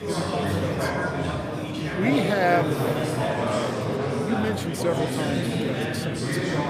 gonna play the bells. No. no. We have. Uh, you mentioned several times in Gaza snippets about